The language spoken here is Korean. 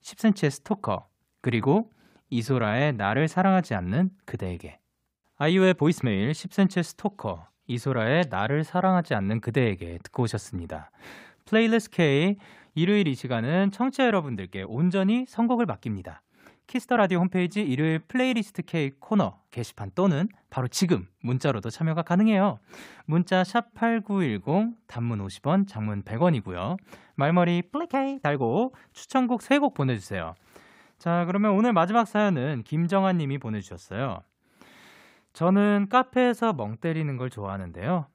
10cm의 스토커, 그리고 이소라의 나를 사랑하지 않는 그대에게. 아이유의 보이스메일, 10cm의 스토커. 이소라의 나를 사랑하지 않는 그대에게 듣고 오셨습니다. 플레이리스트 K 일요일 이 시간은 청취자 여러분들께 온전히 선곡을 맡깁니다. 키스터라디오 홈페이지 일요일 플레이리스트 K 코너 게시판 또는 바로 지금 문자로도 참여가 가능해요. 문자 샵8910 단문 50원 장문 100원이고요. 말머리 플레이 K 달고 추천곡 3곡 보내주세요. 자 그러면 오늘 마지막 사연은 김정한님이 보내주셨어요. 저는 카페에서 멍 때리는 걸 좋아하는데요.